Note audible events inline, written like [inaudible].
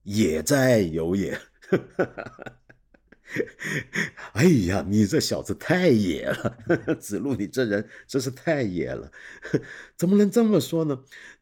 也在有也。[laughs] ” [laughs] 哎呀，你这小子太野了，[laughs] 子路，你这人真是太野了，[laughs] 怎么能这么说呢